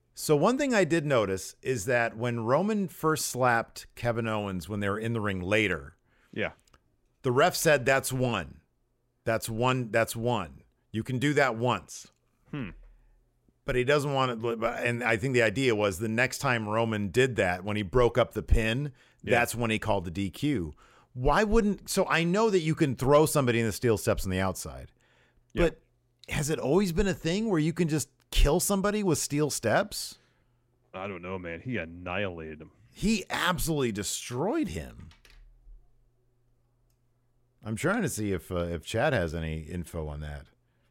So one thing I did notice is that when Roman first slapped Kevin Owens when they were in the ring later, yeah, the ref said, that's one. That's one, that's one. You can do that once. Hmm. But he doesn't want to, and I think the idea was the next time Roman did that, when he broke up the pin, yeah. That's when he called the DQ. Why wouldn't? So I know that you can throw somebody in the steel steps on the outside, yeah. but has it always been a thing where you can just kill somebody with steel steps? I don't know, man. He annihilated him. He absolutely destroyed him. I'm trying to see if uh, if Chad has any info on that.